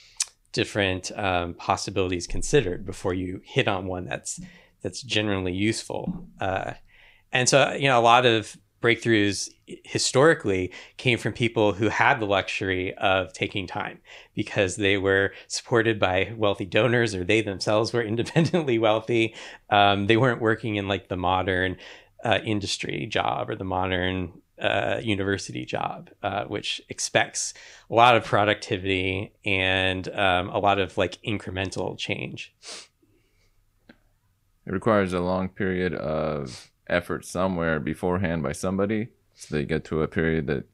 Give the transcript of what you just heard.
Different um, possibilities considered before you hit on one that's that's generally useful, uh, and so you know a lot of breakthroughs historically came from people who had the luxury of taking time because they were supported by wealthy donors or they themselves were independently wealthy. Um, they weren't working in like the modern uh, industry job or the modern a uh, university job uh, which expects a lot of productivity and um, a lot of like incremental change it requires a long period of effort somewhere beforehand by somebody so they get to a period that